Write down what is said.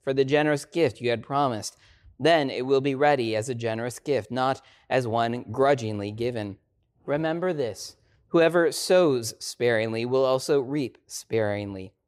for the generous gift you had promised. Then it will be ready as a generous gift, not as one grudgingly given. Remember this whoever sows sparingly will also reap sparingly,